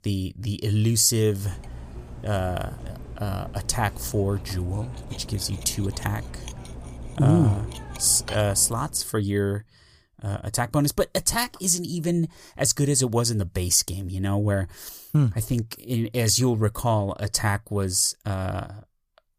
the the elusive uh, uh attack for jewel which gives you two attack uh, s- uh slots for your uh, attack bonus but attack isn't even as good as it was in the base game you know where hmm. i think in, as you'll recall attack was uh,